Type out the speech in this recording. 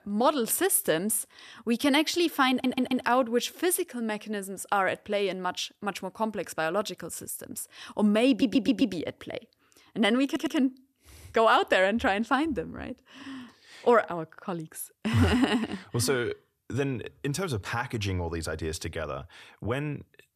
model systems, we can actually find out which physical mechanisms are at play in much, much more complex biological systems, or maybe at play. And then we can go out there and try and find them, right? Or our colleagues. well, so then, in terms of packaging all these ideas together, when